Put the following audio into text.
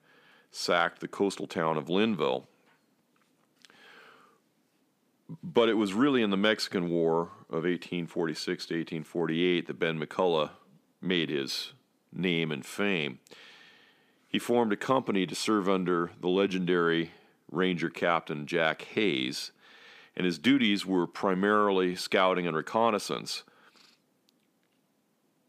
Sacked the coastal town of Linville, but it was really in the Mexican War of eighteen forty six to eighteen forty eight that Ben McCullough made his name and fame. He formed a company to serve under the legendary Ranger Captain Jack Hayes, and his duties were primarily scouting and reconnaissance,